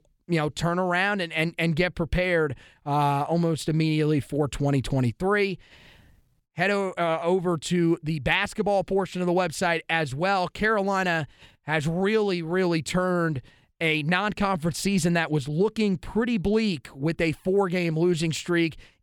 You know, turn around and and, and get prepared uh, almost immediately for 2023. Head o- uh, over to the basketball portion of the website as well. Carolina has really, really turned a non-conference season that was looking pretty bleak with a four-game losing streak